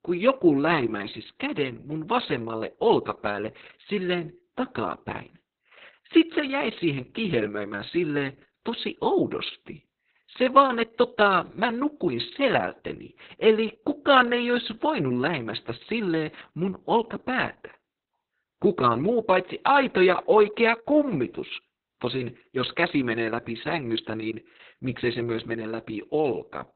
kuin joku läimäisisi käden mun vasemmalle olkapäälle silleen takapäin. Sitten se jäi siihen kihelmöimään sille tosi oudosti. Se vaan, että tota, mä nukuin selälteni, eli kukaan ei olisi voinut lähimästä silleen mun olkapäätä. Kukaan muu paitsi aito ja oikea kummitus. Tosin, jos käsi menee läpi sängystä, niin miksei se myös mene läpi